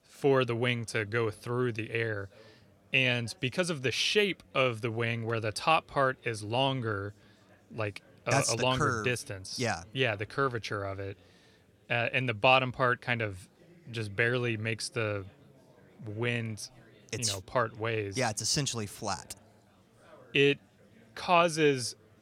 for the wing to go through the air, and because of the shape of the wing, where the top part is longer, like a, That's a the longer curve. distance. Yeah, yeah, the curvature of it, uh, and the bottom part kind of just barely makes the wind, it's, you know, part ways. Yeah, it's essentially flat. It causes